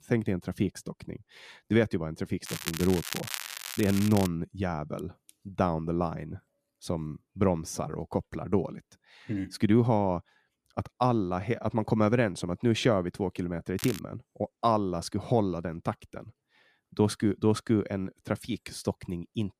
tänk dig en trafikstockning. Du vet ju vad en trafikstockning beror på. Det är någon jävel down the line som bromsar och kopplar dåligt. Mm. Skulle du ha att alla, he- att man kommer överens om att nu kör vi två kilometer i timmen och alla skulle hålla den takten. Då skulle då sku en trafikstockning